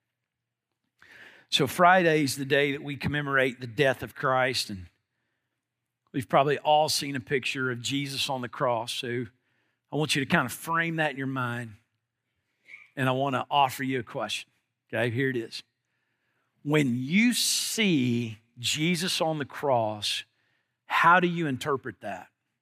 So, Friday's the day that we commemorate the death of Christ, and we've probably all seen a picture of Jesus on the cross. So, I want you to kind of frame that in your mind, and I want to offer you a question. Okay, here it is. When you see Jesus on the cross, how do you interpret that?